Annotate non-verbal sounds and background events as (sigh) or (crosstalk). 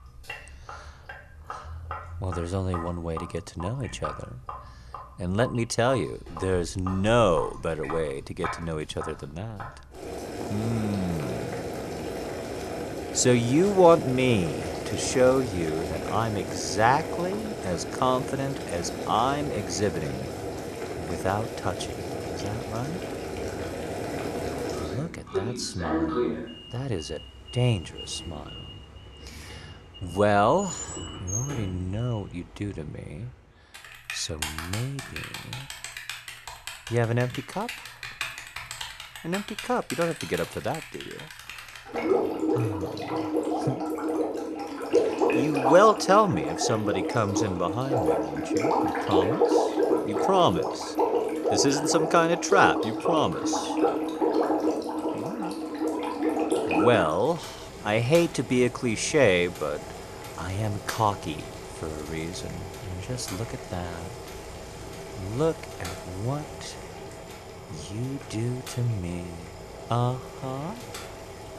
Well, there's only one way to get to know each other. And let me tell you, there's no better way to get to know each other than that. Hmm. So you want me to show you that I'm exactly as confident as I'm exhibiting without touching you? Is that right? Look at that smile. That is a dangerous smile. Well, you already know what you do to me. So maybe you have an empty cup. An empty cup. You don't have to get up for that, do you? Um, (laughs) you will tell me if somebody comes in behind me, won't you? You promise? You promise. This isn't some kind of trap. You promise. All right. Well, I hate to be a cliche, but I am cocky for a reason. And just look at that. Look at what. You do to me. Uh huh.